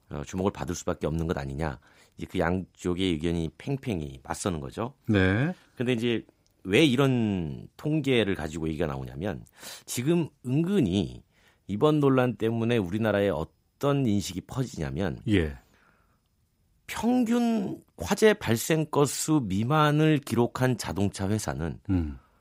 어. 어, 주목을 받을 수밖에 없는 것 아니냐, 이제 그 양쪽의 의견이 팽팽히 맞서는 거죠. 네. 그데 이제 왜 이런 통계를 가지고 얘기가 나오냐면 지금 은근히 이번 논란 때문에 우리나라에 어떤 인식이 퍼지냐면 예. 평균 화재 발생 건수 미만을 기록한 자동차 회사는 음.